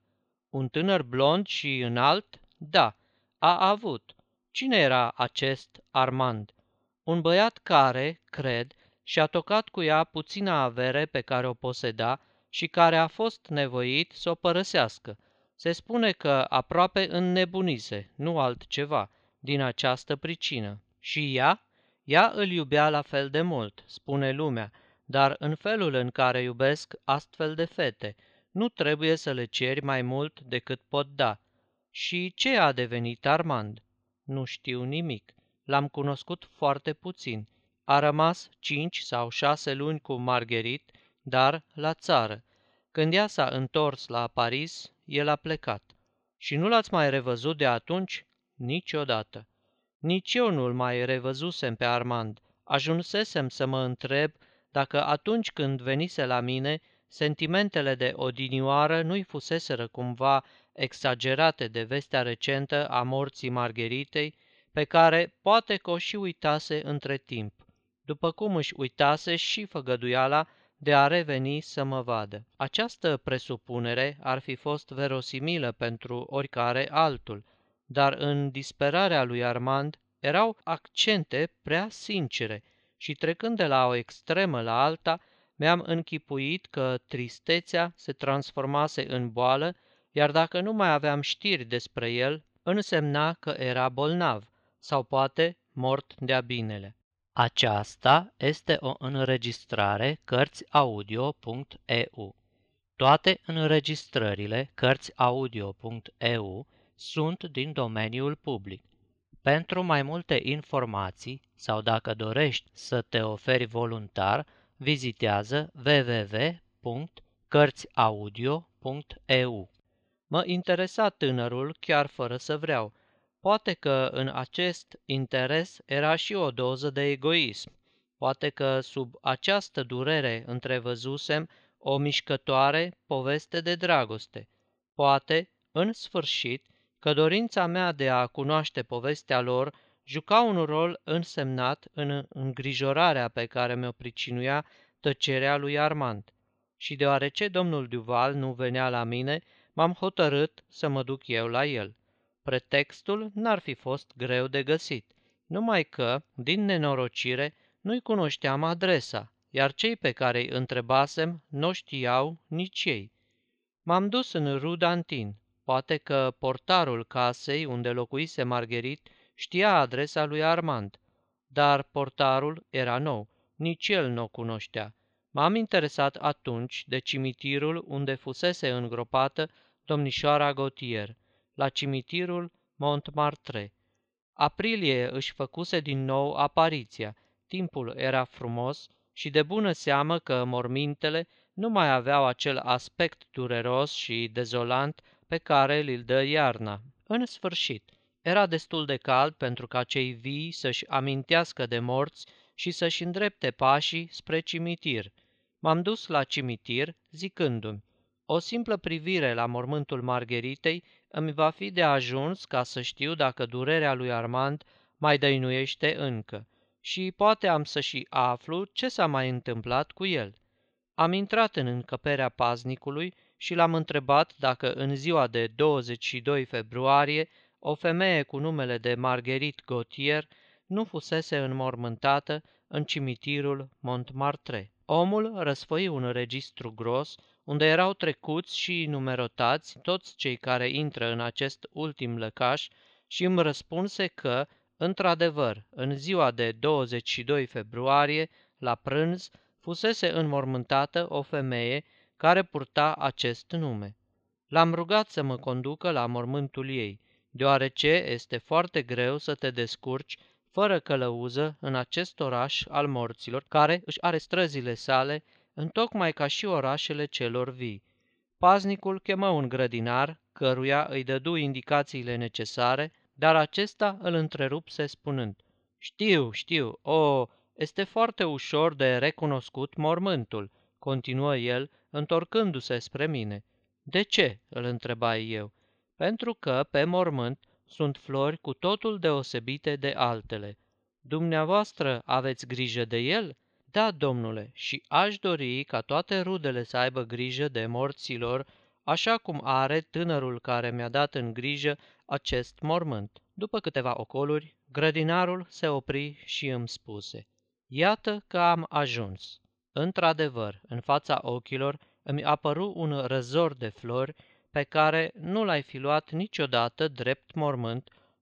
Un tânăr blond și înalt? Da, a avut. Cine era acest Armand? Un băiat care, cred, și-a tocat cu ea puțina avere pe care o poseda și care a fost nevoit să o părăsească. Se spune că aproape înnebunise, nu altceva, din această pricină. Și ea? Ea îl iubea la fel de mult, spune lumea, dar în felul în care iubesc astfel de fete, nu trebuie să le ceri mai mult decât pot da. Și ce a devenit Armand? Nu știu nimic. L-am cunoscut foarte puțin. A rămas cinci sau șase luni cu Marguerite, dar la țară. Când ea s-a întors la Paris, el a plecat. Și nu l-ați mai revăzut de atunci? Niciodată. Nici eu nu-l mai revăzusem pe Armand. Ajunsesem să mă întreb dacă atunci când venise la mine, sentimentele de odinioară nu-i fuseseră cumva exagerate de vestea recentă a morții Margheritei, pe care poate că o și uitase între timp, după cum își uitase și făgăduiala de a reveni să mă vadă. Această presupunere ar fi fost verosimilă pentru oricare altul, dar în disperarea lui Armand erau accente prea sincere, și trecând de la o extremă la alta, mi-am închipuit că tristețea se transformase în boală, iar dacă nu mai aveam știri despre el, însemna că era bolnav sau poate mort de abinele. Aceasta este o înregistrare cărți audio.eu Toate înregistrările CărțiAudio.eu Audio.eu sunt din domeniul public. Pentru mai multe informații sau dacă dorești să te oferi voluntar, vizitează www.cărțiaudio.eu Mă interesa tânărul chiar fără să vreau. Poate că în acest interes era și o doză de egoism. Poate că sub această durere întrevăzusem o mișcătoare poveste de dragoste. Poate, în sfârșit, că dorința mea de a cunoaște povestea lor juca un rol însemnat în îngrijorarea pe care mi-o pricinuia tăcerea lui Armand. Și deoarece domnul Duval nu venea la mine, m-am hotărât să mă duc eu la el. Pretextul n-ar fi fost greu de găsit, numai că, din nenorocire, nu-i cunoșteam adresa, iar cei pe care îi întrebasem nu n-o știau nici ei. M-am dus în Rudantin, Poate că portarul casei unde locuise Margherit, știa adresa lui Armand. Dar portarul era nou, nici el nu o cunoștea. M-am interesat atunci de cimitirul unde fusese îngropată domnișoara Gotier, la cimitirul Montmartre. Aprilie își făcuse din nou apariția. Timpul era frumos. Și de bună seamă că mormintele nu mai aveau acel aspect dureros și dezolant pe care îl dă iarna. În sfârșit, era destul de cald pentru ca cei vii să-și amintească de morți și să-și îndrepte pașii spre cimitir. M-am dus la cimitir, zicându-mi: O simplă privire la mormântul Margheritei îmi va fi de ajuns ca să știu dacă durerea lui Armand mai dăinuiește încă. Și poate am să și aflu ce s-a mai întâmplat cu el. Am intrat în încăperea paznicului și l-am întrebat dacă în ziua de 22 februarie o femeie cu numele de Marguerite Gautier nu fusese înmormântată în cimitirul Montmartre. Omul răsfoi un registru gros unde erau trecuți și numerotați toți cei care intră în acest ultim lăcaș, și îmi răspunse că. Într-adevăr, în ziua de 22 februarie, la prânz, fusese înmormântată o femeie care purta acest nume. L-am rugat să mă conducă la mormântul ei, deoarece este foarte greu să te descurci fără călăuză în acest oraș al morților, care își are străzile sale întocmai ca și orașele celor vii. Paznicul chemă un grădinar, căruia îi dădu indicațiile necesare. Dar acesta îl întrerupse spunând. Știu, știu, o, oh, este foarte ușor de recunoscut mormântul, continuă el, întorcându-se spre mine. De ce? îl întrebai eu. Pentru că, pe mormânt, sunt flori cu totul deosebite de altele. Dumneavoastră aveți grijă de el? Da, domnule, și aș dori ca toate rudele să aibă grijă de morților. Așa cum are tânărul care mi-a dat în grijă acest mormânt. După câteva ocoluri, grădinarul se opri și îmi spuse: Iată că am ajuns! Într-adevăr, în fața ochilor, îmi apăru un răzor de flori pe care nu l-ai fi luat niciodată drept mormânt,